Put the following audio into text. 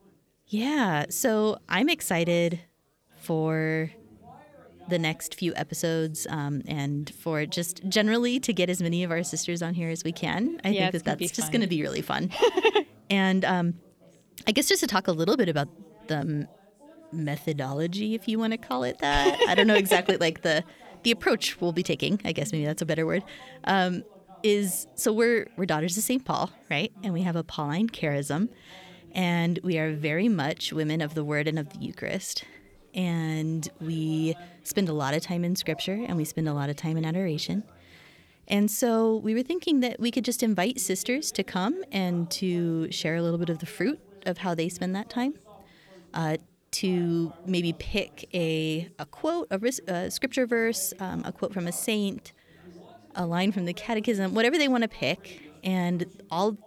yeah so i'm excited for the next few episodes, um, and for just generally to get as many of our sisters on here as we can, I yeah, think that gonna that's just going to be really fun. and um, I guess just to talk a little bit about the methodology, if you want to call it that, I don't know exactly like the the approach we'll be taking. I guess maybe that's a better word. Um, is so we're we're daughters of St. Paul, right? Mm-hmm. And we have a Pauline charism, and we are very much women of the Word and of the Eucharist. And we spend a lot of time in Scripture, and we spend a lot of time in adoration. And so we were thinking that we could just invite sisters to come and to share a little bit of the fruit of how they spend that time uh, to maybe pick a, a quote, a, a scripture verse, um, a quote from a saint, a line from the Catechism, whatever they want to pick. And all